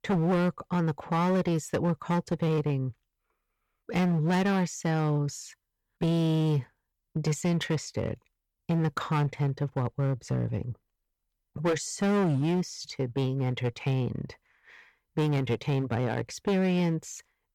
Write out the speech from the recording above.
to work on the qualities that we're cultivating and let ourselves be disinterested. In the content of what we're observing, we're so used to being entertained, being entertained by our experience,